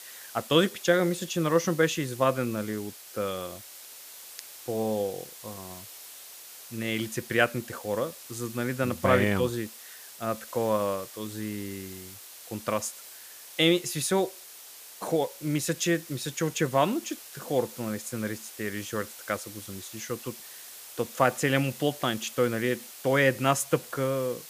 А този пичага мисля, че нарочно беше изваден нали, от а, по а, не лицеприятните хора, за нали, да направи Баем. този а, такова, този контраст. Еми, свисъл, мисля, че, мисля, че, е ванно, че хората, нали, сценаристите и режисьорите така са го замисли, защото това е целият му плотлайн, че той, нали, той е една стъпка